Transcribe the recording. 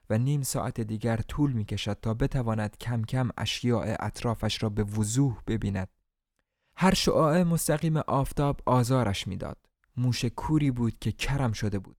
و نیم ساعت دیگر طول می کشد تا بتواند کم کم اشیاء اطرافش را به وضوح ببیند. هر شعاع مستقیم آفتاب آزارش می داد. موش کوری بود که کرم شده